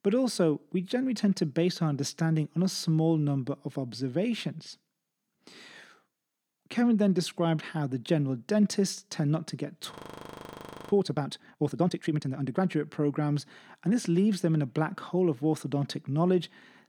but also we generally tend to base our understanding on a small number of observations. Kevin then described how the general dentists tend not to get taught about orthodontic treatment in their undergraduate programmes, and this leaves them in a black hole of orthodontic knowledge.